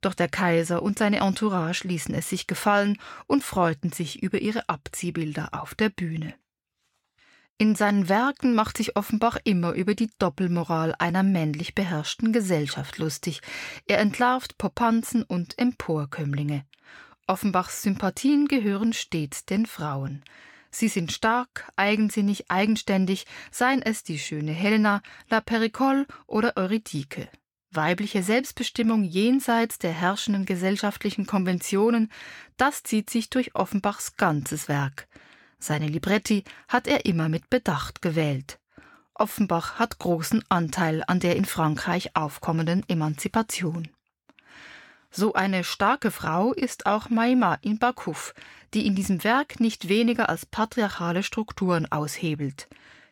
doch der Kaiser und seine Entourage ließen es sich gefallen und freuten sich über ihre Abziehbilder auf der Bühne. In seinen Werken macht sich Offenbach immer über die Doppelmoral einer männlich beherrschten Gesellschaft lustig. Er entlarvt Popanzen und Emporkömmlinge. Offenbachs Sympathien gehören stets den Frauen. Sie sind stark, eigensinnig, eigenständig, seien es die schöne Helena, La Pericole oder Eurydike. Weibliche Selbstbestimmung jenseits der herrschenden gesellschaftlichen Konventionen, das zieht sich durch Offenbachs ganzes Werk. Seine Libretti hat er immer mit Bedacht gewählt. Offenbach hat großen Anteil an der in Frankreich aufkommenden Emanzipation. So eine starke Frau ist auch Maima in Barkuf, die in diesem Werk nicht weniger als patriarchale Strukturen aushebelt.